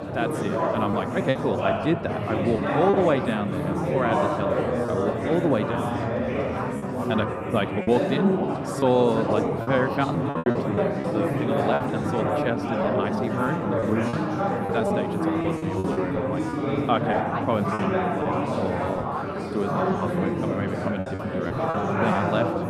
that's it and i'm like okay cool i did that i walked all the way down there before i had the teleport i walked all the way down there and i like i walked in saw like the fairy fountain move to the to the thing on the left and saw the chest in the icy room in the blue room at that stage that's all it was to me a blue room and i'm like okay I probably have to come back later or do another puzzle maybe I'll come in a different direction then i left